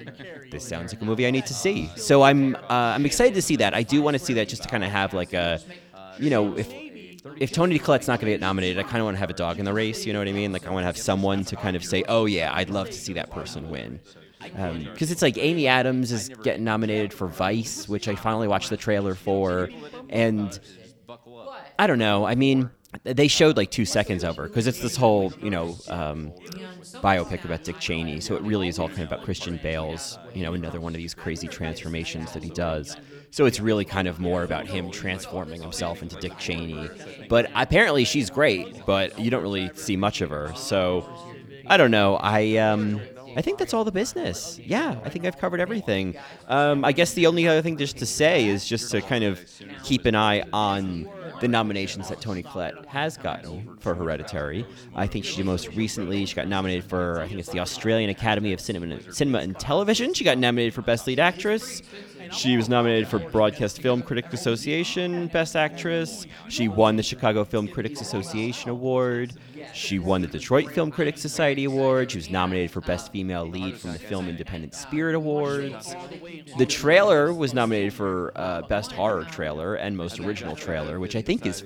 this sounds like a movie I need to see. So I'm, uh, I'm excited to see that. I do want to see that just to kind of have like a you know, if if Tony Collette's not going to get nominated, I kind of want to have a dog in the race, you know what I mean? Like I want to have someone to kind of say, "Oh yeah, I'd love to see that person win." Because um, it's like Amy Adams is getting nominated for Vice, which I finally watched the trailer for. And I don't know. I mean, they showed like two seconds of her because it's this whole, you know, um, biopic about Dick Cheney. So it really is all kind of about Christian Bales, you know, another one of these crazy transformations that he does. So it's really kind of more about him transforming himself into Dick Cheney. But apparently she's great, but you don't really see much of her. So I don't know. I, um, I think that's all the business. Yeah, I think I've covered everything. Um, I guess the only other thing just to say is just to kind of keep an eye on the nominations that Toni Collette has gotten for Hereditary. I think she most recently she got nominated for I think it's the Australian Academy of Cinema Cinema and Television. She got nominated for Best Lead Actress. She was nominated for Broadcast Film Critics Association Best Actress. She won the Chicago Film Critics Association Award. She won the Detroit Film Critics Society Award. She was nominated for Best Female Lead from the Film Independent Spirit Awards. The trailer was nominated for uh, Best Horror Trailer and Most Original Trailer, which I think is